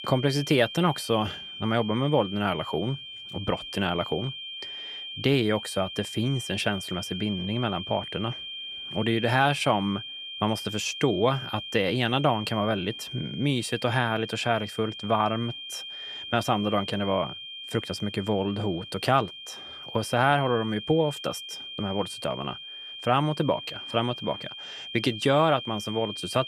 Komplexiteten också, när man jobbar med våld i nära relation och brott i nära relation, det är ju också att det finns en känslomässig bindning mellan parterna. Och det är ju det här som man måste förstå att det ena dagen kan vara väldigt mysigt och härligt och kärleksfullt, varmt. men så andra dagen kan det vara fruktansvärt mycket våld, hot och kallt. Och så här håller de ju på oftast, de här våldsutövarna. Fram och tillbaka, fram och tillbaka. Vilket gör att man som